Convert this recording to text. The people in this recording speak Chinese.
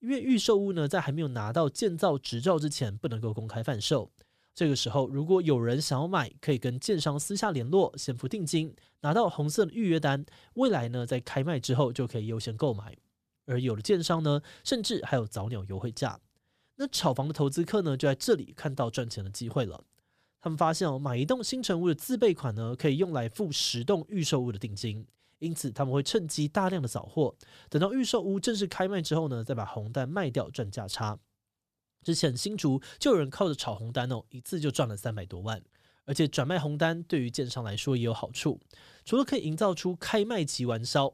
因为预售屋呢在还没有拿到建造执照之前，不能够公开贩售。这个时候，如果有人想要买，可以跟建商私下联络，先付定金，拿到红色的预约单，未来呢在开卖之后就可以优先购买。而有的建商呢，甚至还有早鸟优惠价。那炒房的投资客呢，就在这里看到赚钱的机会了。他们发现哦，买一栋新成屋的自备款呢，可以用来付十栋预售屋的定金，因此他们会趁机大量的扫货。等到预售屋正式开卖之后呢，再把红单卖掉赚价差。之前新竹就有人靠着炒红单哦，一次就赚了三百多万。而且转卖红单对于建商来说也有好处，除了可以营造出开卖即完售